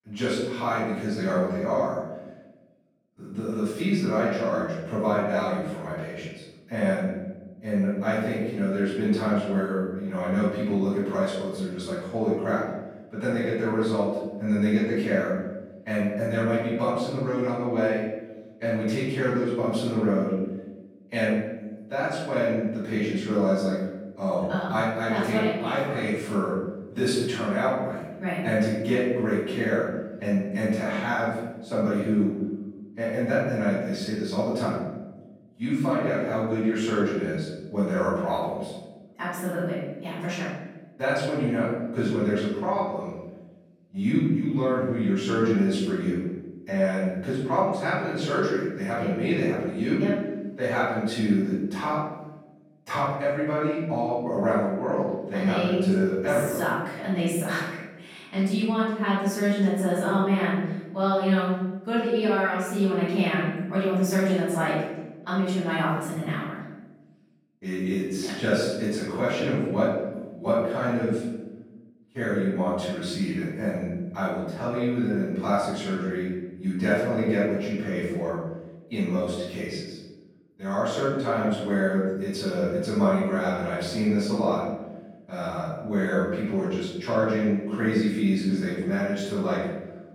just high because they are what they are the the fees that i charge provide value for my patients and and i think you know there's been times where you know i know people look at price quotes they're just like holy crap but then they get their result and then they get the care and and there might be bumps in the road on the way and we take care of those bumps in the road and that's when the patients realize like oh um, i i that's pay, what i paid I for, paid for this to turn out right, right and to get great care and, and to have somebody who, and, and that, and I, I say this all the time, you find out how good your surgeon is when there are problems. Absolutely. Yeah, for sure. That's when you know, because when there's a problem, you, you learn who your surgeon is for you. And cause problems happen in surgery. They happen right? to me. They happen to you. Yep. They happen to the top top everybody all around the world they and happen they to suck, everyone. suck and they suck and do you want to have the surgeon that says oh man well you know go to the er i'll see you when i can or do you want the surgeon that's like i'll meet you in my office in an hour it's yeah. just it's a question of what what kind of care you want to receive and and i will tell you that in plastic surgery you definitely get what you pay for in most cases. There are certain times where it's a it's a money grab, and I've seen this a lot, uh, where people are just charging crazy fees because they've managed to like